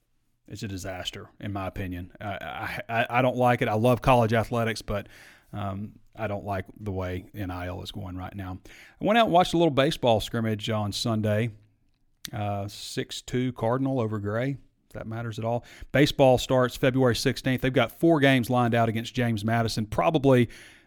it's a disaster in my opinion. I I, I don't like it. I love college athletics, but. Um, I don't like the way NIL is going right now. I went out and watched a little baseball scrimmage on Sunday. 6 uh, 2 Cardinal over Gray, if that matters at all. Baseball starts February 16th. They've got four games lined out against James Madison. Probably, uh,